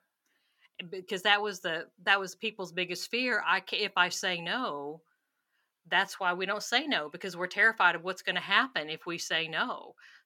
because that was the that was people's biggest fear. I if I say no that's why we don't say no because we're terrified of what's going to happen if we say no